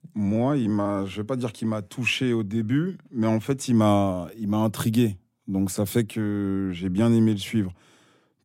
moi, il m'a. Je vais pas dire qu'il m'a touché au début, mais en fait, il m'a, il m'a intrigué. Donc, ça fait que j'ai bien aimé le suivre